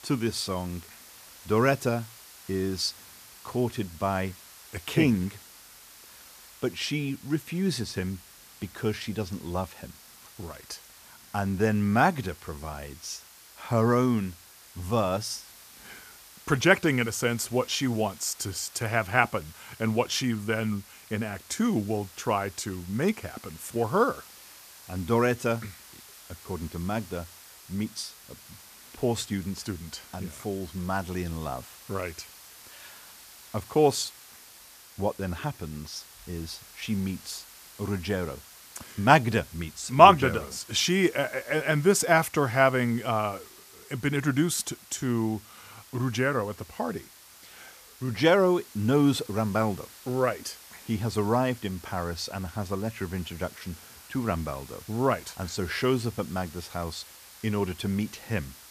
to this song, Doretta is courted by a king, king, but she refuses him because she doesn't love him. Right. And then Magda provides her own verse. Projecting, in a sense, what she wants to to have happen, and what she then, in Act Two, will try to make happen for her. And Doretta, according to Magda, meets a poor student, student and yeah. falls madly in love. Right. Of course, what then happens is she meets Ruggiero. Magda meets Magda Ruggiero. does she? Uh, and this after having uh, been introduced to. Ruggiero at the party. Ruggiero knows Rambaldo. Right. He has arrived in Paris and has a letter of introduction to Rambaldo. Right. And so shows up at Magda's house in order to meet him.